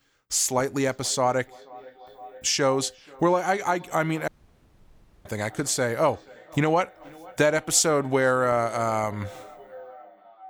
slightly episodic shows. Where, well, like, I, I mean, something, I could say, oh, you know what? That episode where. Uh, um,